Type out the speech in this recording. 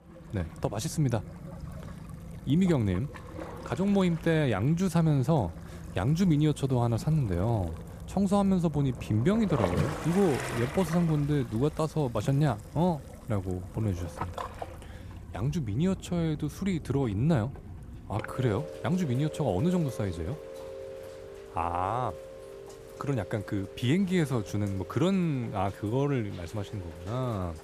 네, 더 맛있습니다. 이미경님. 가족 모임 때 양주 사면서 양주 미니어처도 하나 샀는데요. 청소하면서 보니 빈 병이더라고요. 이거 예뻐서 산 건데 누가 따서 마셨냐? 어?라고 보내주셨습니다. 양주 미니어처에도 술이 들어 있나요? 아 그래요? 양주 미니어처가 어느 정도 사이즈예요? 아 그런 약간 그 비행기에서 주는 뭐 그런 아 그거를 말씀하시는 거구나.